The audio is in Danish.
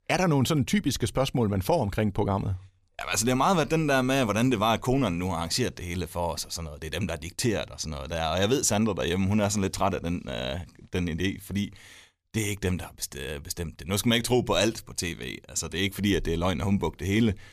Er der nogle sådan typiske spørgsmål, man får omkring programmet? Ja, men altså det har meget været den der med, hvordan det var, at konerne nu har arrangeret det hele for os og sådan noget. Det er dem, der har dikteret og sådan noget der. Og jeg ved, Sandra derhjemme, hun er sådan lidt træt af den, uh, den idé, fordi det er ikke dem, der har bestemt det. Nu skal man ikke tro på alt på tv. Altså det er ikke fordi, at det er løgn og humbug det hele.